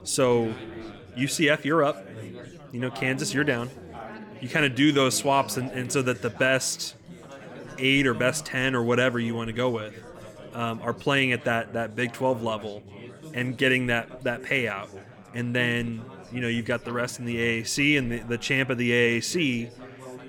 so ucf you're up you know kansas you're down you kind of do those swaps and, and so that the best eight or best ten or whatever you want to go with um, are playing at that, that big 12 level and getting that, that payout and then you know you've got the rest in the aac and the, the champ of the aac